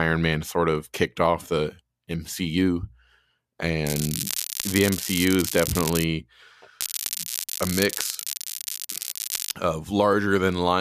Iron Man sort of kicked off the MCU, and the MCU is definitely a mix of larger than